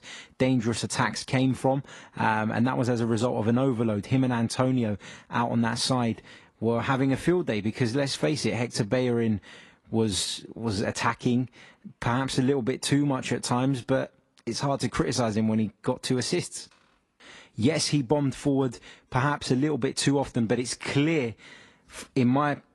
dangerous attacks came from um, and that was as a result of an overload him and Antonio out on that side we're having a field day because let's face it Hector Bellerin was was attacking perhaps a little bit too much at times but it's hard to criticize him when he got two assists yes he bombed forward perhaps a little bit too often but it's clear in my